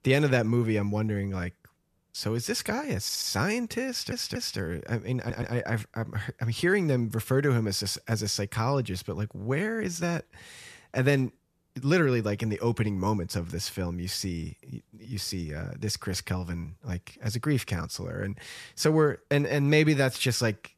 the end of that movie I'm wondering like so is this guy a scientist or I mean I I I'm I'm hearing them refer to him as a, as a psychologist but like where is that and then literally like in the opening moments of this film you see you see uh this Chris Kelvin like as a grief counselor and so we're and and maybe that's just like